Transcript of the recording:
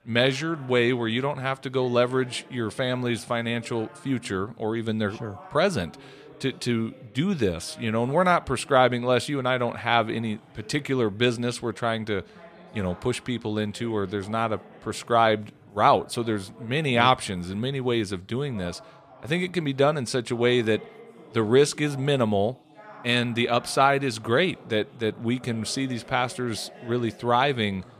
measured way where you don't have to go leverage your family's financial future or even their sure. present to to do this. You know, and we're not prescribing unless you and I don't have any particular business we're trying to you know push people into, or there's not a prescribed route. So there's many options and many ways of doing this. I think it can be done in such a way that the risk is minimal and the upside is great that, that we can see these pastors really thriving